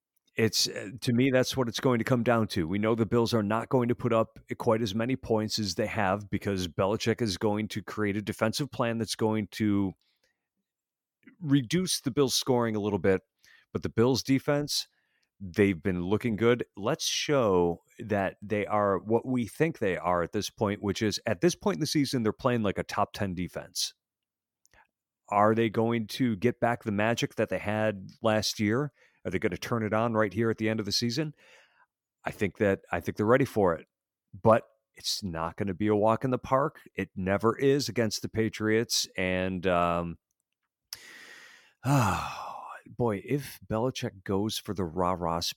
It's to me that's what it's going to come down to. We know the Bills are not going to put up quite as many points as they have because Belichick is going to create a defensive plan that's going to reduce the Bills' scoring a little bit. But the Bills' defense—they've been looking good. Let's show that they are what we think they are at this point, which is at this point in the season they're playing like a top ten defense. Are they going to get back the magic that they had last year? Are they going to turn it on right here at the end of the season? I think that I think they're ready for it. But it's not going to be a walk in the park. It never is against the Patriots. And um oh, boy, if Belichick goes for the rah-rah